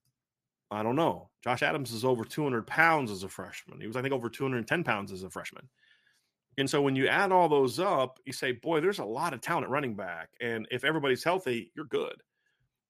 I don't know. Josh Adams is over 200 pounds as a freshman. He was, I think, over 210 pounds as a freshman. And so when you add all those up, you say, "Boy, there's a lot of talent at running back." And if everybody's healthy, you're good.